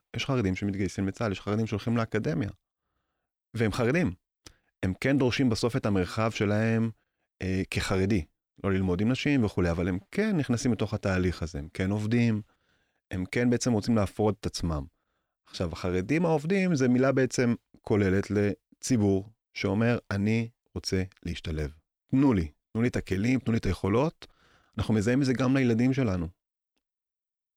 יש חרדים שמתגייסים לצה"ל, יש חרדים שהולכים לאקדמיה. והם חרדים. הם כן דורשים בסוף את המרחב שלהם אה, כחרדי, לא ללמוד עם נשים וכולי, אבל הם כן נכנסים לתוך התהליך הזה, הם כן עובדים, הם כן בעצם רוצים להפרות את עצמם. עכשיו, החרדים העובדים זה מילה בעצם כוללת לציבור שאומר, אני רוצה להשתלב. תנו לי, תנו לי את הכלים, תנו לי את היכולות. אנחנו מזהים את זה גם לילדים שלנו.